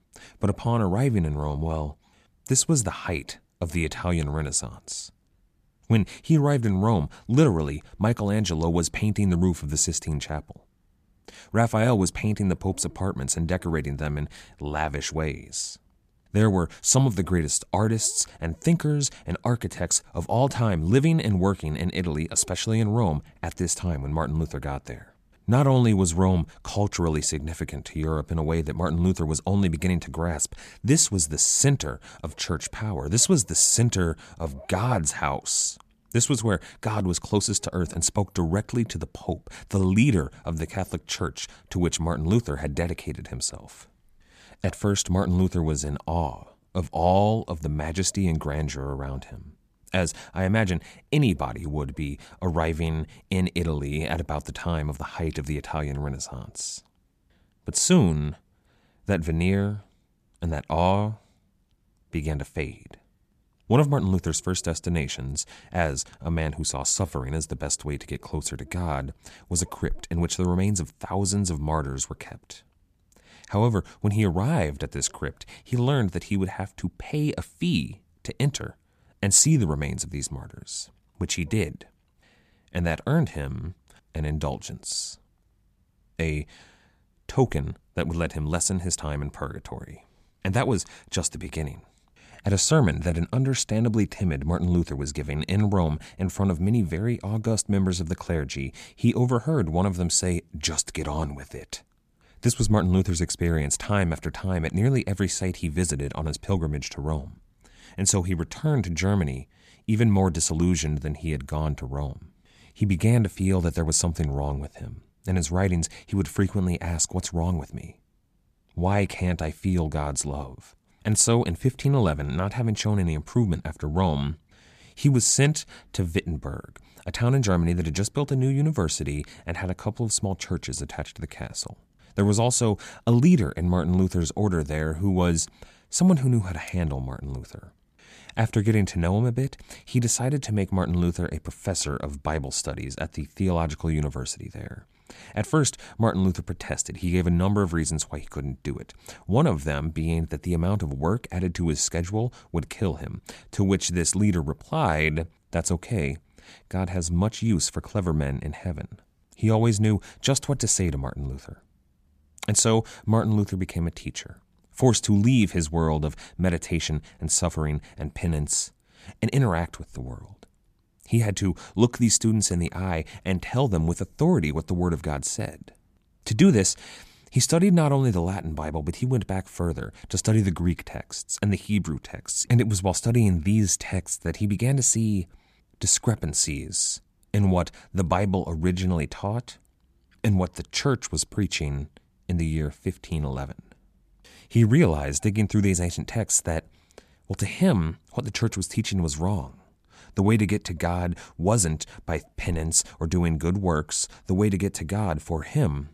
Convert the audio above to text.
But upon arriving in Rome, well, this was the height of the Italian Renaissance. When he arrived in Rome, literally, Michelangelo was painting the roof of the Sistine Chapel. Raphael was painting the Pope's apartments and decorating them in lavish ways. There were some of the greatest artists and thinkers and architects of all time living and working in Italy, especially in Rome, at this time when Martin Luther got there. Not only was Rome culturally significant to Europe in a way that Martin Luther was only beginning to grasp, this was the center of church power. This was the center of God's house. This was where God was closest to earth and spoke directly to the Pope, the leader of the Catholic Church to which Martin Luther had dedicated himself. At first, Martin Luther was in awe of all of the majesty and grandeur around him. As I imagine anybody would be arriving in Italy at about the time of the height of the Italian Renaissance. But soon, that veneer and that awe began to fade. One of Martin Luther's first destinations, as a man who saw suffering as the best way to get closer to God, was a crypt in which the remains of thousands of martyrs were kept. However, when he arrived at this crypt, he learned that he would have to pay a fee to enter. And see the remains of these martyrs, which he did, and that earned him an indulgence, a token that would let him lessen his time in purgatory. And that was just the beginning. At a sermon that an understandably timid Martin Luther was giving in Rome in front of many very august members of the clergy, he overheard one of them say, Just get on with it. This was Martin Luther's experience time after time at nearly every site he visited on his pilgrimage to Rome. And so he returned to Germany, even more disillusioned than he had gone to Rome. He began to feel that there was something wrong with him. In his writings, he would frequently ask, What's wrong with me? Why can't I feel God's love? And so in 1511, not having shown any improvement after Rome, he was sent to Wittenberg, a town in Germany that had just built a new university and had a couple of small churches attached to the castle. There was also a leader in Martin Luther's order there who was someone who knew how to handle Martin Luther. After getting to know him a bit, he decided to make Martin Luther a professor of Bible studies at the theological university there. At first, Martin Luther protested. He gave a number of reasons why he couldn't do it, one of them being that the amount of work added to his schedule would kill him. To which this leader replied, That's okay. God has much use for clever men in heaven. He always knew just what to say to Martin Luther. And so, Martin Luther became a teacher. Forced to leave his world of meditation and suffering and penance and interact with the world. He had to look these students in the eye and tell them with authority what the Word of God said. To do this, he studied not only the Latin Bible, but he went back further to study the Greek texts and the Hebrew texts. And it was while studying these texts that he began to see discrepancies in what the Bible originally taught and what the church was preaching in the year 1511. He realized, digging through these ancient texts, that, well, to him, what the church was teaching was wrong. The way to get to God wasn't by penance or doing good works. The way to get to God for him